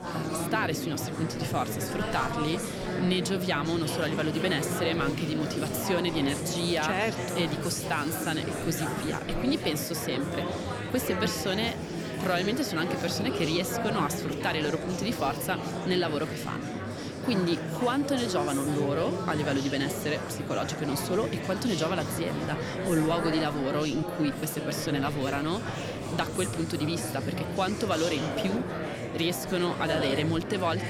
eh, stare sui nostri punti di forza e sfruttarli, ne gioviamo non solo a livello di benessere, ma anche di motivazione, di energia e certo. eh, di costanza e così via. E quindi penso sempre queste persone probabilmente sono anche persone che riescono a sfruttare i loro punti di forza nel lavoro che fanno. Quindi quanto ne giovano loro a livello di benessere psicologico e non solo e quanto ne giova l'azienda o il luogo di lavoro in cui queste persone lavorano da quel punto di vista, perché quanto valore in più riescono ad avere. Molte